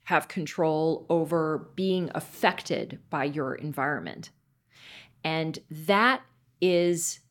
have control over being affected by your environment. And that is